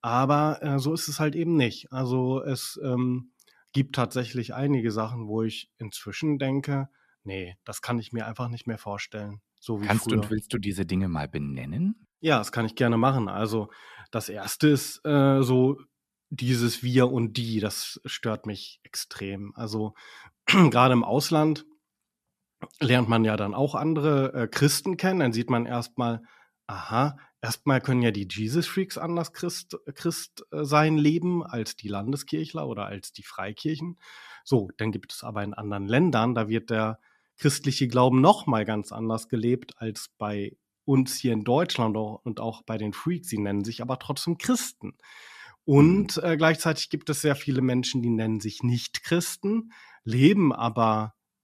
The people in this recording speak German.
Aber äh, so ist es halt eben nicht. Also es ähm, gibt tatsächlich einige Sachen, wo ich inzwischen denke, nee, das kann ich mir einfach nicht mehr vorstellen. So wie Kannst früher. und willst du diese Dinge mal benennen? Ja, das kann ich gerne machen. Also, das erste ist äh, so: dieses Wir und die, das stört mich extrem. Also, gerade im Ausland lernt man ja dann auch andere äh, Christen kennen. Dann sieht man erstmal, aha, erstmal können ja die Jesus-Freaks anders Christ, Christ äh, sein leben als die Landeskirchler oder als die Freikirchen. So, dann gibt es aber in anderen Ländern, da wird der. Christliche glauben noch mal ganz anders gelebt als bei uns hier in Deutschland und auch bei den Freaks. Sie nennen sich aber trotzdem Christen. Und mhm. gleichzeitig gibt es sehr viele Menschen, die nennen sich nicht Christen, leben aber